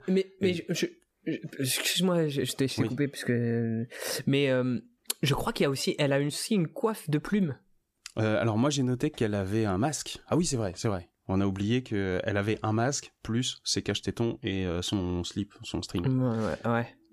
mais, et... mais je, je, je, excuse-moi je, je t'ai, je t'ai oui. coupé puisque mais euh... Je crois qu'il y a aussi, elle a aussi une coiffe de plumes. Euh, alors moi j'ai noté qu'elle avait un masque. Ah oui c'est vrai, c'est vrai. On a oublié qu'elle avait un masque plus ses caches tétons et son slip, son string. Ouais. ouais.